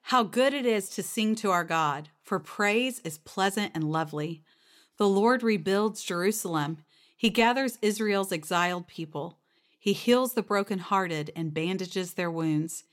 How good it is to sing to our God for praise is pleasant and lovely. The Lord rebuilds Jerusalem. He gathers Israel's exiled people. He heals the brokenhearted and bandages their wounds.